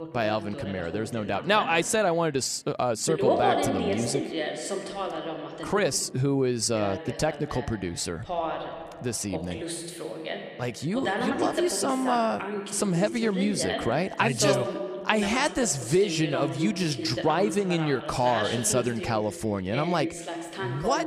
by Alvin Kamara. There's no doubt. Now I said I wanted to s- uh, circle back to the music. Chris, who is uh, the technical producer this evening, like you, you love you some uh, some heavier music, right? I, I do. just I had this vision of you just driving in your car in Southern California, and I'm like,